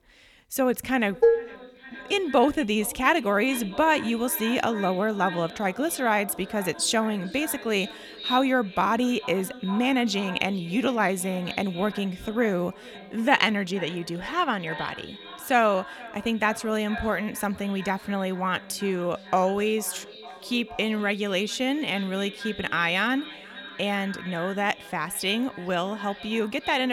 so it's kind of in both of these categories, but you will see a lower level of triglycerides because it's showing basically how your body is managing and utilizing and working through the energy that you do have on your body. So I think that's really important. Something we definitely want to always tr- keep in regulation and really keep an eye on, and know that fasting will help you get that in